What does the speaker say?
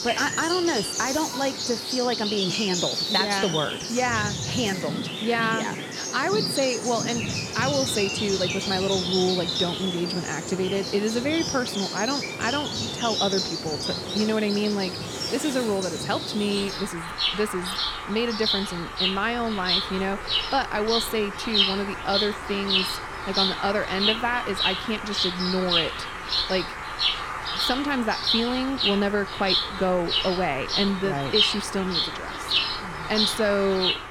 but I, I don't know i don't like to feel like i'm being handled that's yeah. the word yeah handled yeah yeah i would say well and i will say too like with my little rule like don't engage when activated it is a very personal i don't i don't tell other people to you know what i mean like this is a rule that has helped me this is this is made a difference in in my own life you know but i will say too one of the other things like on the other end of that is i can't just ignore it like sometimes that feeling will never quite go away and the right. issue still needs addressed mm-hmm. and so